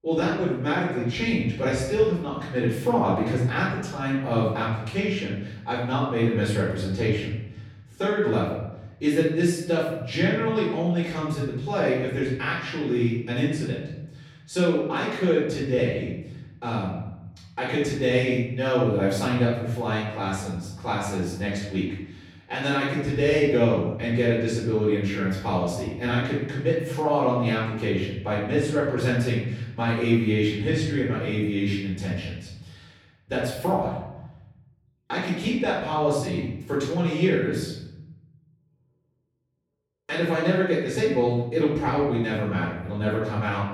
Well, that would dramatically change, but I still have not committed fraud because at the time of application, I've not made a misrepresentation third level is that this stuff generally only comes into play if there's actually an incident. So I could today, um, I could today know that I've signed up for flying classes classes next week, and then I could today go and get a disability insurance policy and I could commit fraud on the application by misrepresenting my aviation history and my aviation intentions. That's fraud. I could keep that policy for 20 years, and if i never get disabled it'll probably never matter it'll never come out